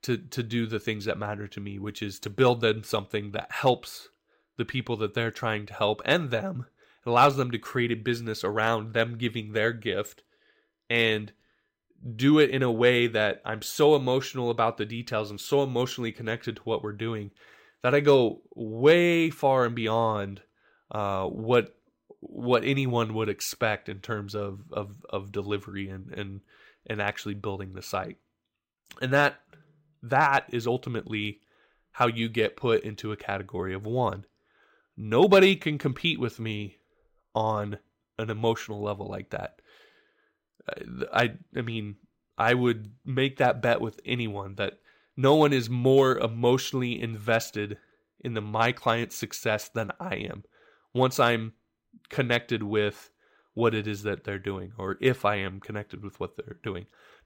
to to do the things that matter to me, which is to build them something that helps the people that they're trying to help and them. It allows them to create a business around them giving their gift and do it in a way that I'm so emotional about the details and so emotionally connected to what we're doing that I go way far and beyond uh, what what anyone would expect in terms of, of, of delivery and, and and actually building the site, and that—that that is ultimately how you get put into a category of one. Nobody can compete with me on an emotional level like that. I—I I mean, I would make that bet with anyone that no one is more emotionally invested in the my client's success than I am. Once I'm connected with what it is that they're doing or if i am connected with what they're doing